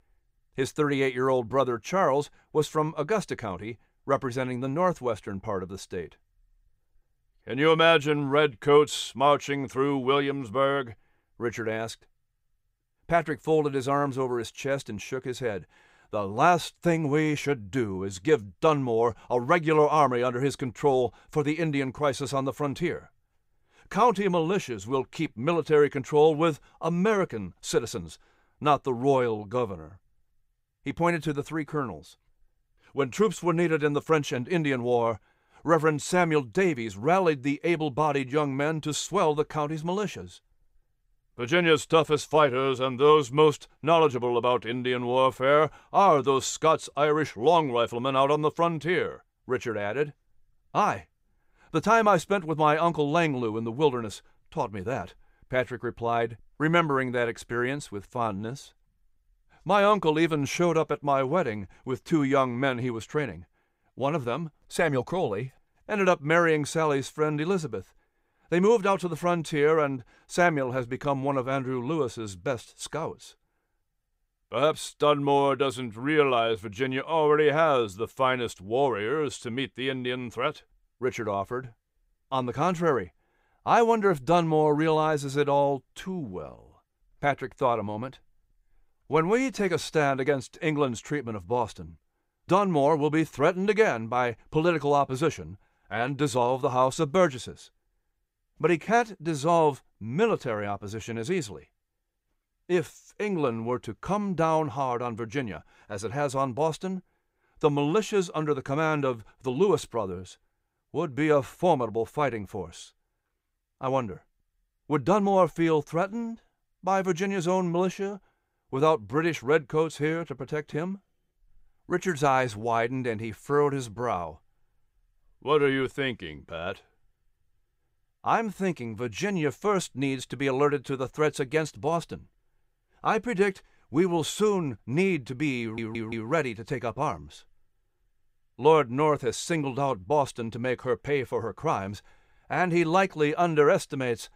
his thirty eight year old brother charles was from augusta county representing the northwestern part of the state. "Can you imagine redcoats marching through Williamsburg?" Richard asked. Patrick folded his arms over his chest and shook his head. "The last thing we should do is give Dunmore a regular army under his control for the Indian crisis on the frontier. County militias will keep military control with American citizens, not the Royal Governor." He pointed to the three colonels. "When troops were needed in the French and Indian War... Reverend Samuel Davies rallied the able bodied young men to swell the county's militias. Virginia's toughest fighters and those most knowledgeable about Indian warfare are those Scots Irish Long Riflemen out on the frontier, Richard added. Aye. The time I spent with my Uncle Langloo in the wilderness taught me that, Patrick replied, remembering that experience with fondness. My Uncle even showed up at my wedding with two young men he was training. One of them, Samuel Crowley, ended up marrying Sally's friend Elizabeth. They moved out to the frontier, and Samuel has become one of Andrew Lewis's best scouts. Perhaps Dunmore doesn't realize Virginia already has the finest warriors to meet the Indian threat, Richard offered. On the contrary, I wonder if Dunmore realizes it all too well, Patrick thought a moment. When we take a stand against England's treatment of Boston, Dunmore will be threatened again by political opposition and dissolve the House of Burgesses. But he can't dissolve military opposition as easily. If England were to come down hard on Virginia as it has on Boston, the militias under the command of the Lewis brothers would be a formidable fighting force. I wonder, would Dunmore feel threatened by Virginia's own militia without British redcoats here to protect him? Richard's eyes widened and he furrowed his brow. What are you thinking, Pat? I'm thinking Virginia first needs to be alerted to the threats against Boston. I predict we will soon need to be ready to take up arms. Lord North has singled out Boston to make her pay for her crimes, and he likely underestimates